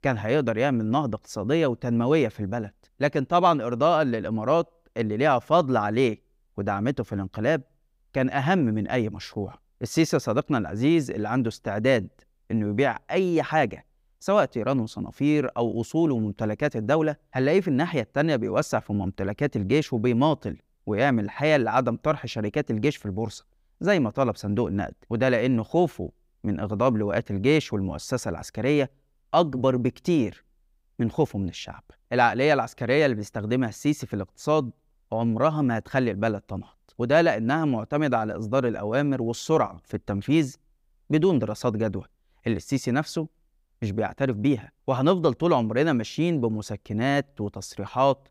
كان هيقدر يعمل نهضة اقتصادية وتنموية في البلد، لكن طبعًا إرضاءً للإمارات اللي ليها فضل عليه ودعمته في الانقلاب كان أهم من أي مشروع السيسي صديقنا العزيز اللي عنده استعداد إنه يبيع أي حاجة سواء تيران وصنافير أو أصول وممتلكات الدولة هنلاقيه في الناحية التانية بيوسع في ممتلكات الجيش وبيماطل ويعمل حيل لعدم طرح شركات الجيش في البورصة زي ما طلب صندوق النقد وده لأنه خوفه من إغضاب لواءات الجيش والمؤسسة العسكرية أكبر بكتير من خوفه من الشعب العقلية العسكرية اللي بيستخدمها السيسي في الاقتصاد عمرها ما هتخلي البلد تنهض، وده لأنها معتمدة على إصدار الأوامر والسرعة في التنفيذ بدون دراسات جدوى، اللي السيسي نفسه مش بيعترف بيها، وهنفضل طول عمرنا ماشيين بمسكنات وتصريحات